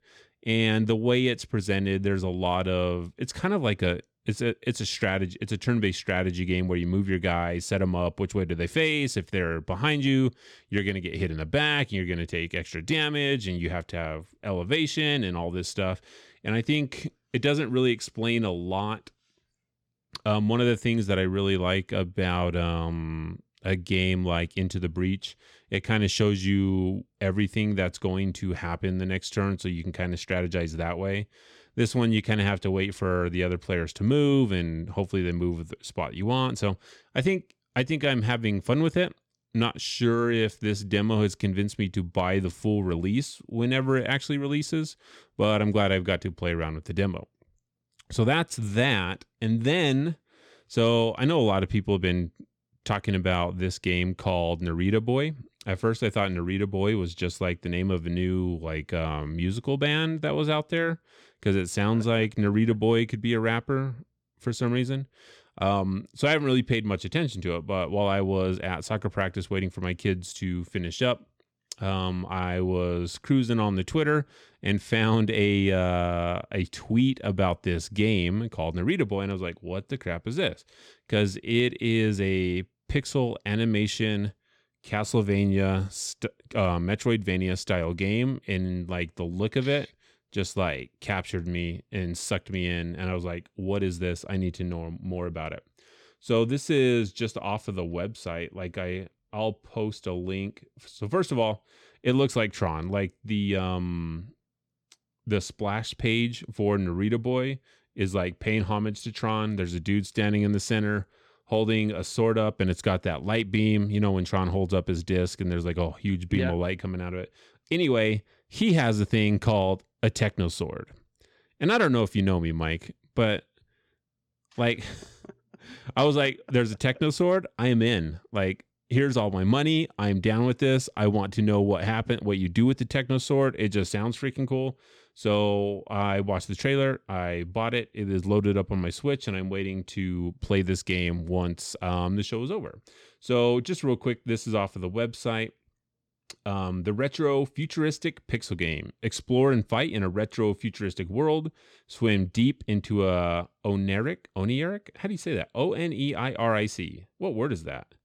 And the way it's presented, there's a lot of. It's kind of like a. It's a. It's a strategy. It's a turn-based strategy game where you move your guys, set them up. Which way do they face? If they're behind you, you're gonna get hit in the back, and you're gonna take extra damage. And you have to have elevation and all this stuff. And I think. It doesn't really explain a lot. Um, one of the things that I really like about um, a game like Into the Breach, it kind of shows you everything that's going to happen the next turn, so you can kind of strategize that way. This one, you kind of have to wait for the other players to move, and hopefully, they move the spot you want. So, I think I think I'm having fun with it not sure if this demo has convinced me to buy the full release whenever it actually releases but i'm glad i've got to play around with the demo so that's that and then so i know a lot of people have been talking about this game called narita boy at first i thought narita boy was just like the name of a new like um, musical band that was out there because it sounds like narita boy could be a rapper for some reason. Um, so I haven't really paid much attention to it but while I was at soccer practice waiting for my kids to finish up, um, I was cruising on the Twitter and found a, uh, a tweet about this game called Narita Boy and I was like, what the crap is this because it is a pixel animation Castlevania st- uh, Metroidvania style game and like the look of it, just like captured me and sucked me in and i was like what is this i need to know more about it so this is just off of the website like i i'll post a link so first of all it looks like tron like the um the splash page for narita boy is like paying homage to tron there's a dude standing in the center Holding a sword up and it's got that light beam. You know, when Tron holds up his disc and there's like a huge beam yeah. of light coming out of it. Anyway, he has a thing called a techno sword. And I don't know if you know me, Mike, but like, I was like, there's a techno sword? I am in. Like, Here's all my money. I'm down with this. I want to know what happened, what you do with the Techno Sword. It just sounds freaking cool. So I watched the trailer. I bought it. It is loaded up on my Switch, and I'm waiting to play this game once um, the show is over. So, just real quick, this is off of the website. Um, the retro futuristic pixel game explore and fight in a retro futuristic world. Swim deep into a oneric. oneric? How do you say that? O N E I R I C. What word is that?